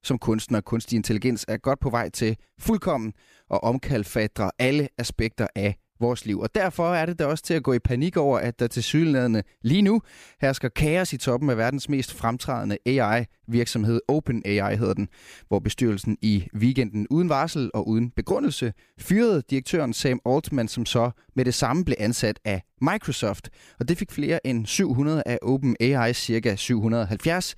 som kunstner. Kunstig intelligens er godt på vej til fuldkommen og omkalfatre alle aspekter af vores liv. Og derfor er det da også til at gå i panik over, at der til sygeladende lige nu hersker kaos i toppen af verdens mest fremtrædende AI-virksomhed, OpenAI hedder den, hvor bestyrelsen i weekenden uden varsel og uden begrundelse fyrede direktøren Sam Altman, som så med det samme blev ansat af Microsoft, og det fik flere end 700 af OpenAI cirka 770